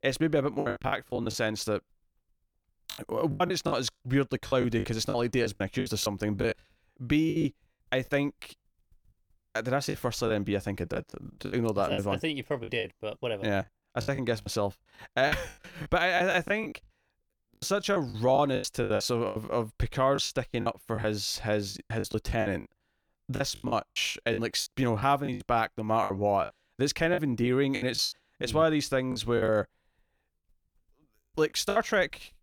it's maybe a bit more impactful in the sense that one, it's not as weirdly cloudy because it's not like Data's been accused of something, but B, I think. Did I say first let M- I think I did. Ignore that. Move on. I, I think you probably did, but whatever. Yeah, I second guess myself. Uh, but I, I think there's such a rawness to this of of, of Picard sticking up for his, his his lieutenant this much and like you know having his back no matter what. That's kind of endearing, and it's it's mm. one of these things where. Like Star Trek c-